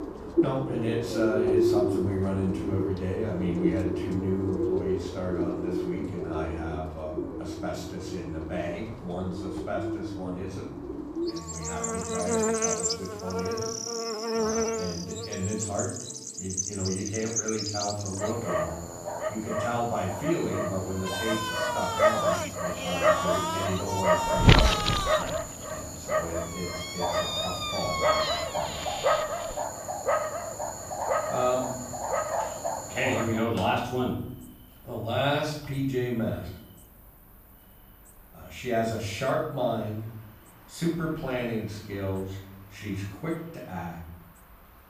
no, and it's uh, it's something we run into every day. I mean, we had two new employees start on this week, and I have um, asbestos in a bag. One's asbestos, one isn't, and we have them try to tell us which one is. Uh, and and it's hard. You you know you can't really tell from looking. You could tell by feeling, but when the tape's stuck on, it's hard to. And you don't want to start rubbing it. Right. And so it it's it's a tough call when you come against it. Um, okay, here we go. The last one. The last PJ mask. Uh, she has a sharp mind, super planning skills. She's quick to act.